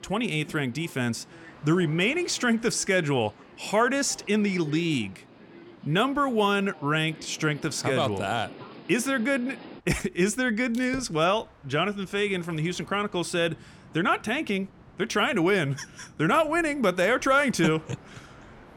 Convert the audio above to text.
28th ranked defense. The remaining strength of schedule, hardest in the league. Number one ranked strength of schedule. How about that? Is, there good, is there good news? Well, Jonathan Fagan from the Houston Chronicle said they're not tanking, they're trying to win. They're not winning, but they are trying to.